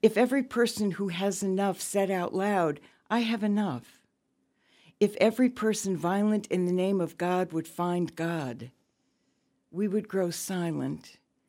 If every person who has enough said out loud, I have enough. If every person violent in the name of God would find God. We would grow silent,